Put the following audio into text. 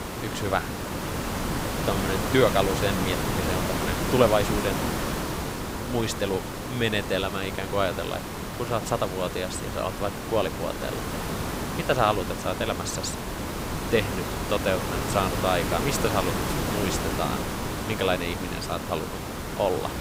Yksi hyvä tämmöinen työkalu sen miettimiseen on tämmöinen tulevaisuuden muistelumenetelmä ikään kuin ajatella, että kun sä oot satavuotias ja sä oot vaikka kuolivuotella mitä sä haluat, että sä oot tehnyt, toteuttanut, saanut aikaa, mistä sä haluat, että muistetaan, minkälainen ihminen sä oot halunnut olla.